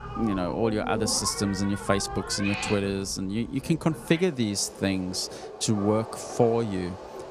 you know all your other systems and your facebook's and your twitters and you, you can configure these things to work for you